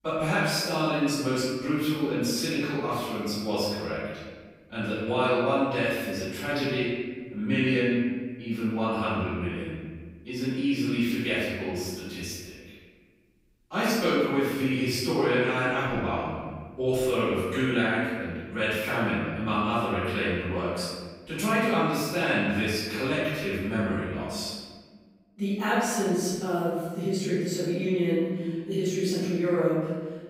But perhaps Stalin's most brutal and cynical utterance was correct, and that while one death is a tragedy, a million, even 100 million, is an easily forgettable statistic. I spoke with the historian Anne Applebaum author of gulag and red famine among other acclaimed works to try to understand this collective memory loss. the absence of the history of the soviet union the history of central europe